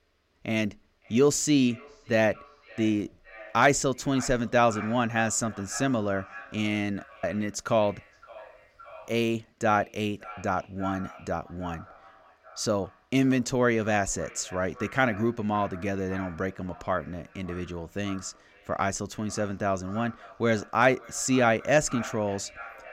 And you'll see that the ISO 27001 has something similar in and it's called a.8.1.1. 1. 1. So inventory of assets, right? They kind of group them all together. They don't break them apart in individual things for ISO 27001. Whereas CIS controls,